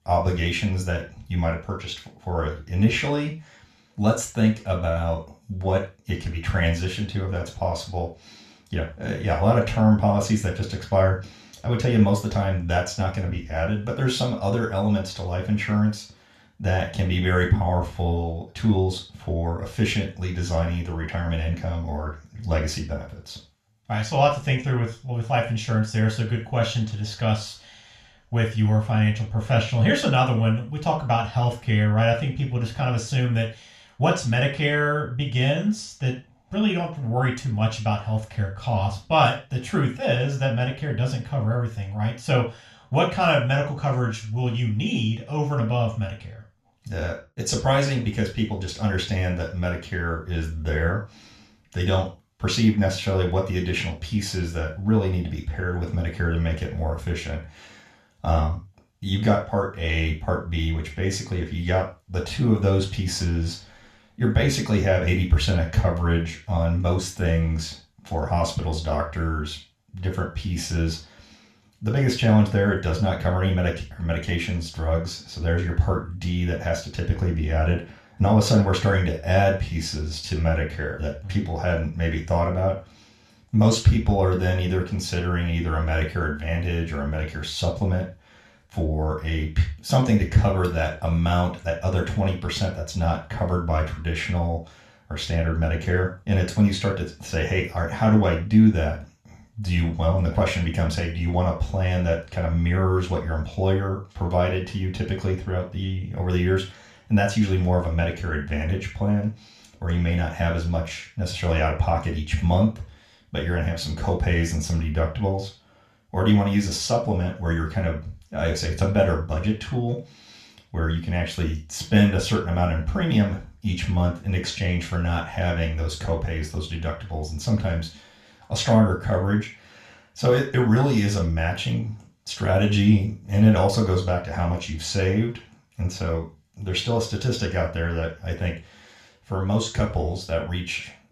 obligations that you might have purchased for, for initially. Let's think about what it can be transitioned to if that's possible. You know, uh, yeah, a lot of term policies that just expire. I would tell you most of the time that's not going to be added, but there's some other elements to life insurance that can be very powerful tools for efficiently designing the retirement income or legacy benefits. All right, so a lot to think through with, with life insurance there. So good question to discuss with your financial professional. Here's another one. We talk about healthcare, right? I think people just kind of assume that What's Medicare begins that really don't worry too much about health care costs, but the truth is that Medicare doesn't cover everything right, so what kind of medical coverage will you need over and above medicare yeah uh, it's surprising because people just understand that Medicare is there they don't perceive necessarily what the additional pieces that really need to be paired with Medicare to make it more efficient um, you've got part a Part B, which basically if you got the two of those pieces you basically have 80% of coverage on most things for hospitals, doctors, different pieces. The biggest challenge there, it does not cover any medica- medications, drugs, so there's your part D that has to typically be added. And all of a sudden we're starting to add pieces to Medicare that people hadn't maybe thought about. Most people are then either considering either a Medicare advantage or a Medicare supplement. For a something to cover that amount, that other twenty percent that's not covered by traditional or standard Medicare, and it's when you start to th- say, "Hey, all right, how do I do that?" Do you well? And the question becomes, "Hey, do you want a plan that kind of mirrors what your employer provided to you typically throughout the over the years?" And that's usually more of a Medicare Advantage plan, where you may not have as much necessarily out of pocket each month, but you're going to have some copays and some deductibles. Or do you want to use a supplement where you're kind of, I would say it's a better budget tool where you can actually spend a certain amount in premium each month in exchange for not having those co pays, those deductibles, and sometimes a stronger coverage? So it, it really is a matching strategy. And it also goes back to how much you've saved. And so there's still a statistic out there that I think for most couples that reach